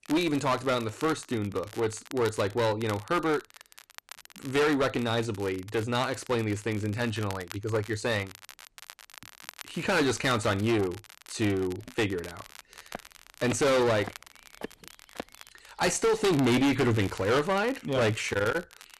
we even talked about in the first Dune book, where it's, where it's like, well, you know, Herbert very recognizably does not explain these things intentionally. Because like you're saying, he kind of just counts on you to figure it out. And so, like, I still think maybe it could have been clarified. Yeah. Like sure.